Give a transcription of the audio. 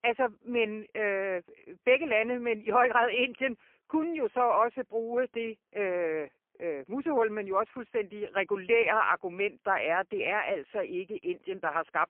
Altså, men øh, begge lande, men i høj grad Indien, kunne jo så også bruge det, øh Øh, musehul, men jo også fuldstændig regulære argument, der er. Det er altså ikke Indien, der har